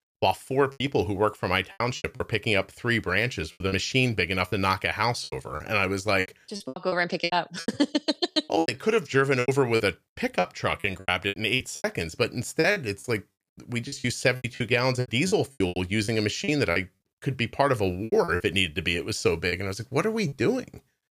while four people who work for my township were picking up three branches with a machine big enough to knock a house over, and I was like, "Just walk over and pick it up." oh, they could have driven over with a pickup truck and grabbed it in eight seconds, but instead, it's like we just used seventy-two gallons of diesel fuel using a machine that I could be part of a war if it needed to be. It was so big, and I was like, "What are we doing?"